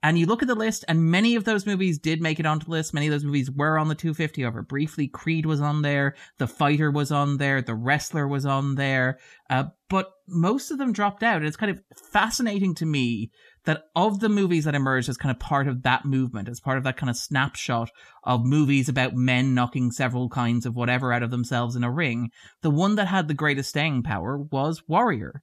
And you look at the list, and many of those movies did make it onto the list. Many of those movies were on the 250 however briefly, Creed was on there, the fighter was on there, the wrestler was on there, uh, but most of them dropped out and it's kind of fascinating to me that of the movies that emerged as kind of part of that movement, as part of that kind of snapshot of movies about men knocking several kinds of whatever out of themselves in a ring, the one that had the greatest staying power was Warrior.